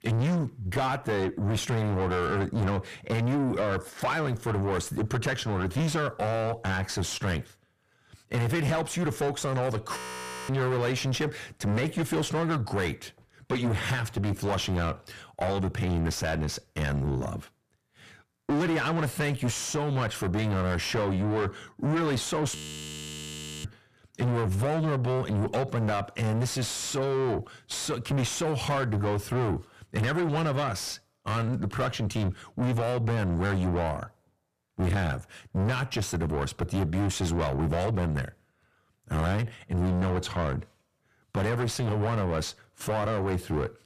And you got the restraining order, or, you know, and you are filing for divorce, the protection order. These are all acts of strength. And if it helps you to focus on all the crud in your relationship to make you feel stronger, great. But you have to be flushing out all of the pain, the sadness, and the love. Lydia, I wanna thank you so much for being on our show. You were really so special and you were vulnerable and you opened up. And this is so, so can be so hard to go through. And every one of us on the production team, we've all been where you are. We have. Not just the divorce, but the abuse as well. We've all been there. All right. And we know it's hard. But every single one of us fought our way through it